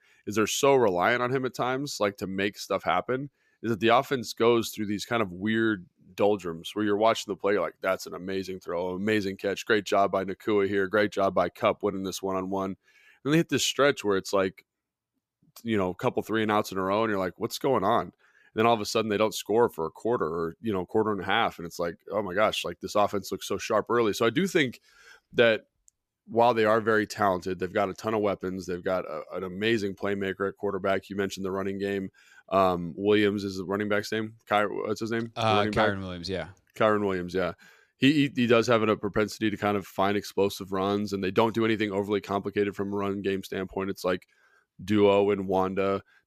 is they're so reliant on him at times like to make stuff happen is that the offense goes through these kind of weird doldrums where you're watching the play you're like that's an amazing throw amazing catch great job by Nakua here great job by Cup winning this one-on-one and they hit this stretch where it's like you know a couple three and outs in a row and you're like what's going on and then all of a sudden they don't score for a quarter or you know quarter and a half and it's like oh my gosh like this offense looks so sharp early so I do think that while they are very talented, they've got a ton of weapons. They've got a, an amazing playmaker at quarterback. You mentioned the running game. um Williams is the running back's Name? Ky- What's his name? Uh, Kyron Williams. Yeah, Kyron Williams. Yeah, he he does have a propensity to kind of find explosive runs, and they don't do anything overly complicated from a run game standpoint. It's like duo and Wanda